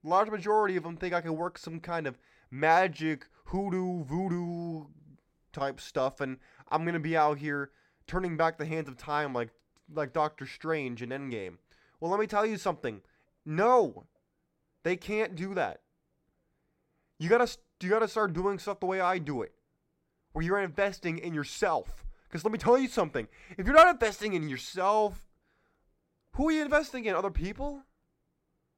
large majority of them think I can work some kind of magic, hoodoo, voodoo type stuff, and I'm gonna be out here turning back the hands of time like like Doctor Strange in Endgame. Well, let me tell you something. No. They can't do that. You got to you got to start doing stuff the way I do it. Or you're investing in yourself. Cuz let me tell you something. If you're not investing in yourself, who are you investing in other people?